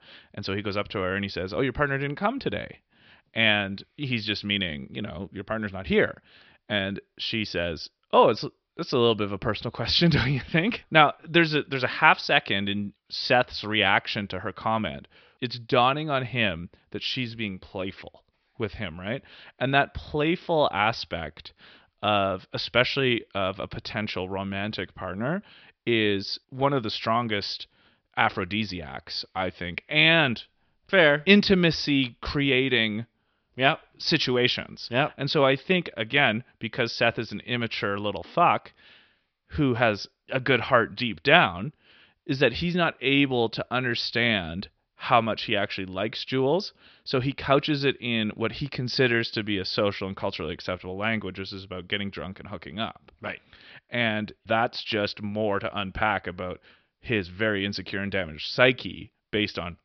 And so he goes up to her and he says, Oh, your partner didn't come today. And he's just meaning, you know, your partner's not here. And she says, Oh, it's, it's a little bit of a personal question, don't you think? Now, there's a, there's a half second in Seth's reaction to her comment. It's dawning on him that she's being playful with him right and that playful aspect of especially of a potential romantic partner is one of the strongest aphrodisiacs i think and fair intimacy creating yeah situations yeah and so i think again because seth is an immature little fuck who has a good heart deep down is that he's not able to understand how much he actually likes Jules. So he couches it in what he considers to be a social and culturally acceptable language, which is about getting drunk and hooking up. Right. And that's just more to unpack about his very insecure and damaged psyche based on